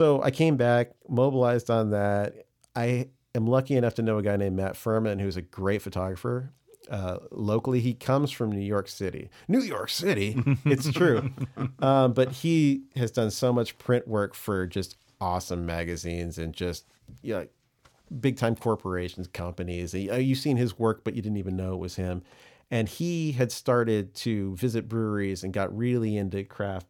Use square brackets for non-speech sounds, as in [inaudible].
I came back, mobilized on that. I am lucky enough to know a guy named Matt Furman, who's a great photographer. Uh, locally, he comes from New York City. New York City, it's true. [laughs] um, But he has done so much print work for just awesome magazines and just yeah, you know, big time corporations, companies. You've seen his work, but you didn't even know it was him. And he had started to visit breweries and got really into craft